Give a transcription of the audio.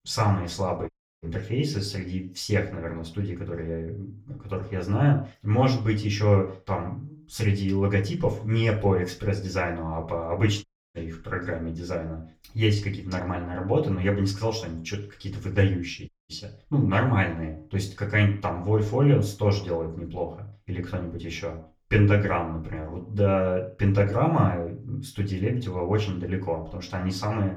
самые слабые интерфейсы среди всех, наверное, студий, которые я, о которых я знаю, может быть еще там среди логотипов не по Экспресс-дизайну, а по обычной их программе дизайна. Есть какие-то нормальные работы, но я бы не сказал, что они что-то какие-то выдающиеся. Ну, нормальные. То есть какая-нибудь там Вольф Олионс тоже делает неплохо. Или кто-нибудь еще. Пентаграм, например. Вот до Пентаграмма студии Лебедева очень далеко, потому что они самые